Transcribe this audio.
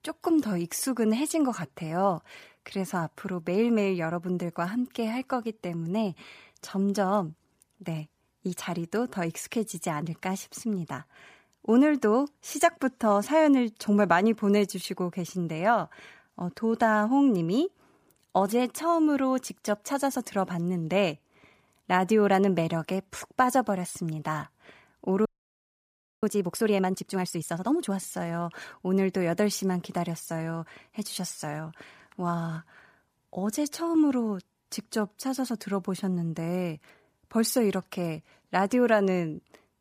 조금 더 익숙은 해진 것 같아요. 그래서 앞으로 매일매일 여러분들과 함께 할 거기 때문에 점점, 네, 이 자리도 더 익숙해지지 않을까 싶습니다. 오늘도 시작부터 사연을 정말 많이 보내주시고 계신데요. 어, 도다홍 님이 어제 처음으로 직접 찾아서 들어봤는데, 라디오라는 매력에 푹 빠져버렸습니다. 오로지 목소리에만 집중할 수 있어서 너무 좋았어요. 오늘도 8시만 기다렸어요. 해주셨어요. 와, 어제 처음으로 직접 찾아서 들어보셨는데, 벌써 이렇게 라디오라는